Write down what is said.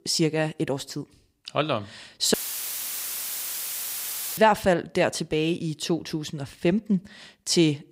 cirka et års tid. Hold om. Så, hvert fald der tilbage i 2015 til